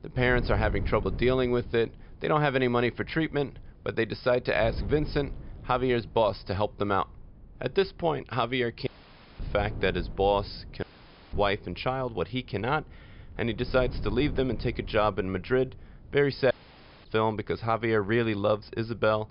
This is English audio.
The parents are having trouble dealing with it. They don't have any money for treatment, but they decide to ask Vincent, Javier's boss, to help them out. At this point, Javier can't the fact that his boss can wife and child what he cannot, and he decides to leave them and take a job in Madrid. Very sad the film because Javier really loves Isabel.